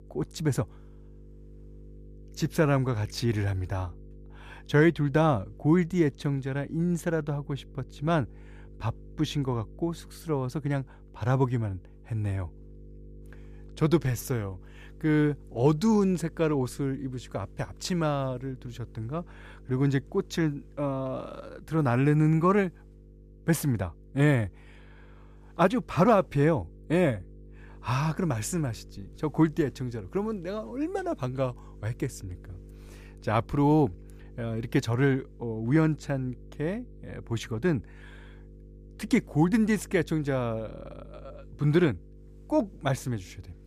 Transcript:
꽃집에서 집사람과 같이 일을 합니다. 저희 둘다 골디 애청자라 인사라도 하고 싶었지만 바쁘신 것 같고 쑥스러워서 그냥 바라보기만 했네요. 저도 뵀어요. 그 어두운 색깔의 옷을 입으시고 앞에 앞치마를 두셨던가 그리고 이제 꽃을, 어, 들어 날리는 거를 뵀습니다. 예. 아주 바로 앞이에요. 예. 아, 그럼 말씀하시지. 저 골드 애청자로 그러면 내가 얼마나 반가워 했겠습니까? 자, 앞으로 이렇게 저를 우연찮게 보시거든. 특히 골든디스크 애청자 분들은 꼭 말씀해 주셔야